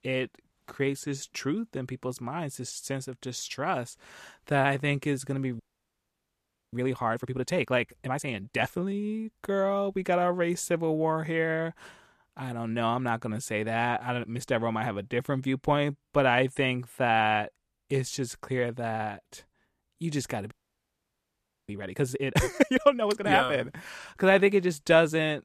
it creates this truth in people's minds, this sense of distrust that I think is gonna be really hard for people to take. Like, am I saying definitely, girl, we got our race civil war here? I don't know. I'm not gonna say that. I don't Mr. everyone might have a different viewpoint, but I think that it's just clear that you just gotta be ready because it you don't know what's gonna yeah. happen. Cause I think it just doesn't